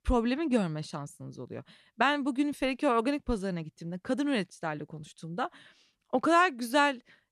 problemi görme şansınız oluyor. Ben bugün Feriköy Organik Pazarına gittiğimde kadın üreticilerle konuştuğumda o kadar güzel